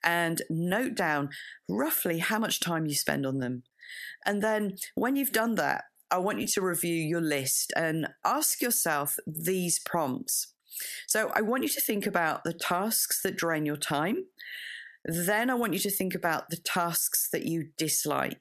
and note down roughly how much time you spend on them. And then, when you've done that, I want you to review your list and ask yourself these prompts. So, I want you to think about the tasks that drain your time. Then, I want you to think about the tasks that you